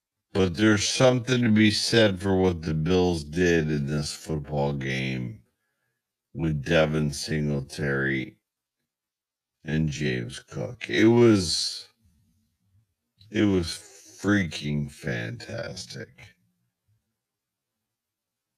But there's something to be said for what the Bills did in this football game with Devin Singletary and James Cook. It was, it was freaking fantastic.